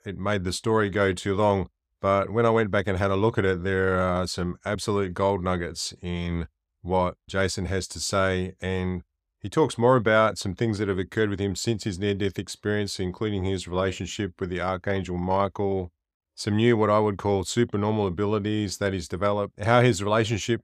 it made the story go too long but when i went back and had a look at it there are some absolute gold nuggets in what jason has to say and he talks more about some things that have occurred with him since his near death experience, including his relationship with the Archangel Michael, some new, what I would call, supernormal abilities that he's developed, how his relationship